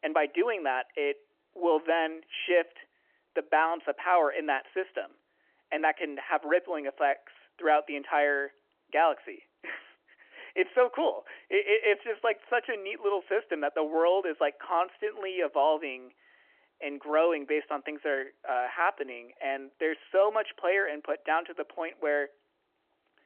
and by doing that it will then shift the balance of power in that system and that can have rippling effects throughout the entire galaxy It's so cool it, it, it's just like such a neat little system that the world is like constantly evolving and growing based on things that are uh, happening and there's so much player input down to the point where